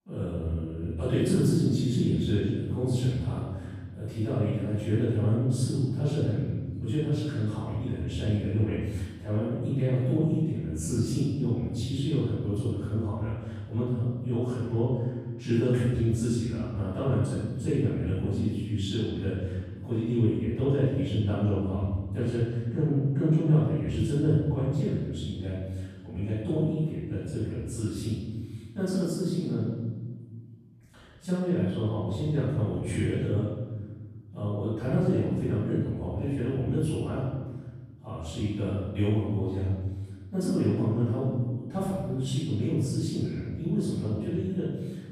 ，呃，呃，对这个自信，其实也是龚自省他呃提到了一点，他觉得台湾似乎他是很，我觉得他是很好意的，很善意的认为台湾应该要多一点的自信，因为我们其实有很多做的很好的，我们有很多值得肯定自己的。那当然，整这一两年的国际局势，我们的国际地位也都在提升当中，哈。但是更更重要的也是真正很关键的，就是应该我们应该多一点的这个自信。那这个自信呢，相对来说哈，我先讲看，我觉得，呃，我谈到这点，我非常认同哈。我就觉得我们的左岸啊、呃、是一个流氓国家，那这个流氓呢，他他反而是一个没有自信的人，因为,为什么呢？我觉得一个